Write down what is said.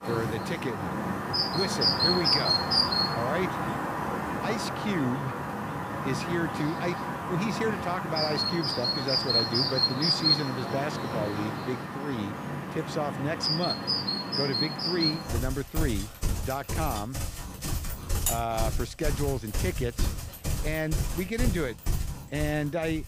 for the ticket link. Listen, here we go. All right. Ice Cube is here to i well he's here to talk about ice cube stuff because that's what i do but the new season of his basketball league big three tips off next month go to big three the number three dot com uh, for schedules and tickets and we get into it and i